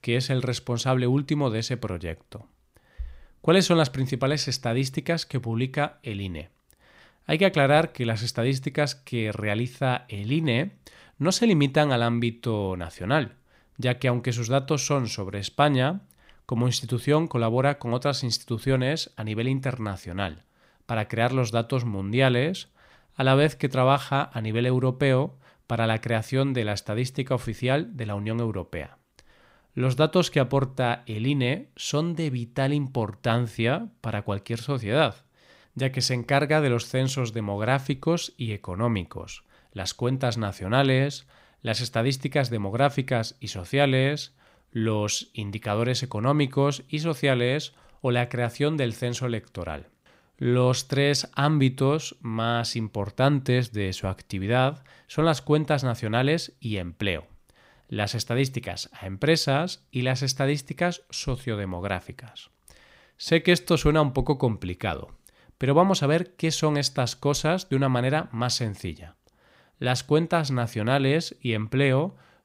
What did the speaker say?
que es el responsable último de ese proyecto. ¿Cuáles son las principales estadísticas que publica el INE? Hay que aclarar que las estadísticas que realiza el INE no se limitan al ámbito nacional, ya que aunque sus datos son sobre España, como institución colabora con otras instituciones a nivel internacional para crear los datos mundiales, a la vez que trabaja a nivel europeo para la creación de la estadística oficial de la Unión Europea. Los datos que aporta el INE son de vital importancia para cualquier sociedad, ya que se encarga de los censos demográficos y económicos, las cuentas nacionales, las estadísticas demográficas y sociales, los indicadores económicos y sociales o la creación del censo electoral. Los tres ámbitos más importantes de su actividad son las cuentas nacionales y empleo las estadísticas a empresas y las estadísticas sociodemográficas. Sé que esto suena un poco complicado, pero vamos a ver qué son estas cosas de una manera más sencilla. Las cuentas nacionales y empleo